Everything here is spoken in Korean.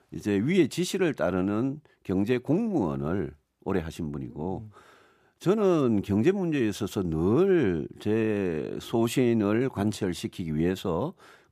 이제 위의 지시를 따르는 경제 공무원을 오래 하신 분이고 저는 경제 문제에 있어서 늘제 소신을 관철시키기 위해서